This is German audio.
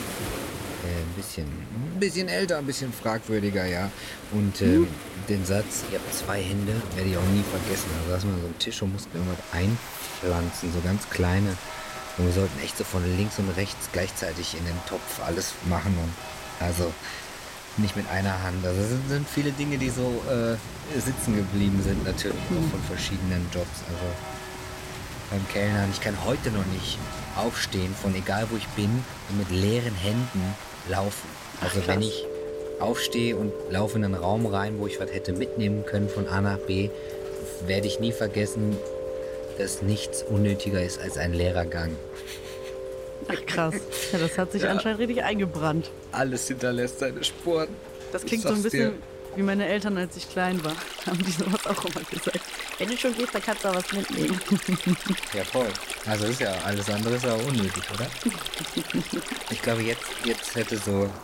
ein, bisschen, ein bisschen älter, ein bisschen fragwürdiger, ja. Und ähm, mhm. den Satz, ihr habt zwei Hände, werde ich auch nie vergessen. Also da saßen wir auf so einem Tisch und mussten irgendwas einpflanzen, so ganz kleine. Und wir sollten echt so von links und rechts gleichzeitig in den Topf alles machen und also nicht mit einer Hand. Also das sind viele Dinge, die so äh, sitzen geblieben sind, natürlich auch von verschiedenen Jobs. Also beim Kellnern. Ich kann heute noch nicht aufstehen von egal wo ich bin und mit leeren Händen laufen. Also Ach, wenn ich aufstehe und laufe in einen Raum rein, wo ich was hätte mitnehmen können von A nach B, werde ich nie vergessen, dass nichts unnötiger ist als ein leerer Gang. Ach, krass, ja, das hat sich ja. anscheinend richtig eingebrannt. Alles hinterlässt seine Spuren. Das klingt so ein bisschen dir. wie meine Eltern, als ich klein war. Da haben die sowas auch immer gesagt. Wenn du schon gehst, dann kannst du auch was mitnehmen. Ja, voll. Also ist ja alles andere, ist aber unnötig, oder? ich glaube, jetzt, jetzt hätte so